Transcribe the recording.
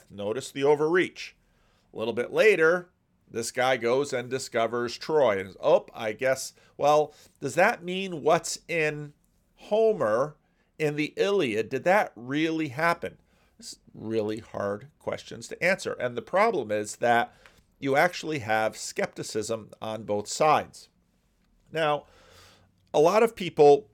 Notice the overreach. A little bit later, this guy goes and discovers Troy. and Oh, I guess, well, does that mean what's in Homer in the Iliad? Did that really happen? It's really hard questions to answer. And the problem is that. You actually have skepticism on both sides. Now, a lot of people